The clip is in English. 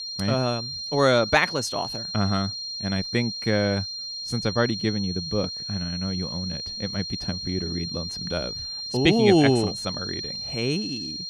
right? Um, or a backlist author. Uh huh. And I think uh since I've already given you the book, and I know you own it, it might be time for you to read Lonesome Dove speaking Ooh. of excellent summer reading hey